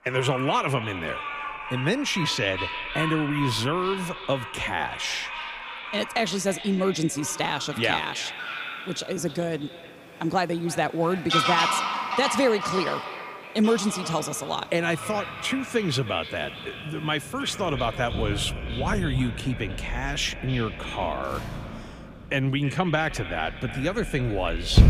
and there's a lot of them in there and then she said and a reserve of cash. And it actually says emergency stash of yeah. cash, which is a good. I'm glad they use that word because that's that's very clear. Emergency tells us a lot. And I thought two things about that. My first thought about that was why are you keeping cash in your car? And we can come back to that, but the other thing was